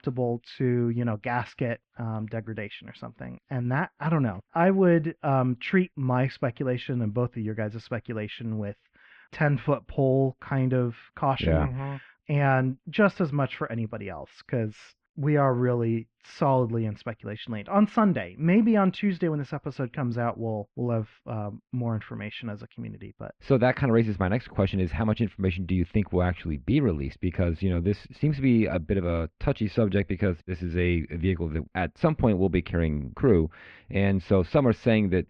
to you know gasket um, degradation or something. And that I don't know. I would um, treat my speculation and both of your guys' speculation with ten-foot pole kind of caution, yeah. and just as much for anybody else because we are really solidly in speculation land on sunday maybe on tuesday when this episode comes out we'll, we'll have uh, more information as a community but so that kind of raises my next question is how much information do you think will actually be released because you know this seems to be a bit of a touchy subject because this is a vehicle that at some point will be carrying crew and so some are saying that